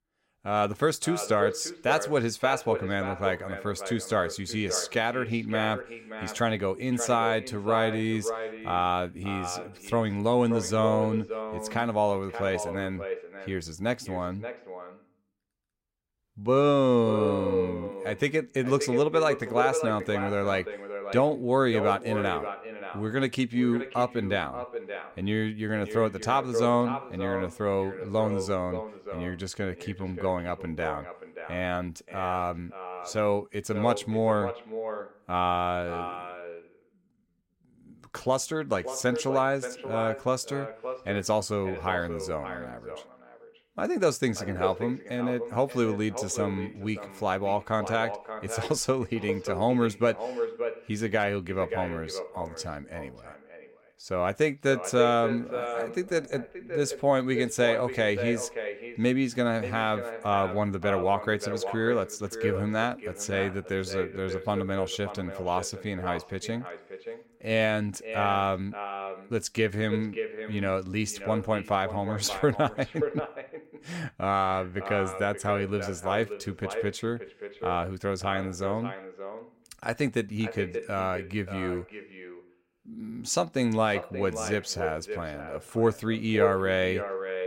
the first two starts that's what his fastball command looked like on the first two starts you see a scattered heat map he's trying to go inside to righties uh, he's throwing low in the zone it's kind of all over the place and then here's his next one boom i think it, it looks a little bit like the glass now thing where they're like don't worry about in and out. We're gonna keep you up and down, and you're you're gonna throw at the top of the zone, and you're gonna throw low in the zone, and you're just gonna keep them going up and down. And um, so it's a much more uh, clustered, like centralized uh, cluster, and it's also higher in the zone on average. I think those things can help them, and it hopefully will lead to some weak fly ball contact. It's also leading to homers, but. He's a guy who will give up homers all the time, anyway. So I think that um, I think that at this point we can say, okay, he's maybe he's going to have uh, one of the better walk rates of his career. Let's let's give him that. Let's say that there's a there's a fundamental shift in philosophy and how he's pitching, and um, let's give him you know at least one point five homers per nine, uh, because that's how he lives his life. Two pitch pitcher uh, who throws high in the zone. I think that he could uh, give you something like what Zips has planned, a 4-3 ERA,